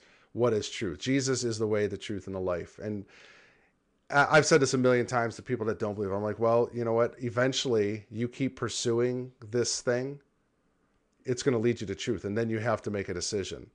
what is truth jesus is the way the truth and the life and i've said this a million times to people that don't believe it. i'm like well you know what eventually you keep pursuing this thing it's going to lead you to truth and then you have to make a decision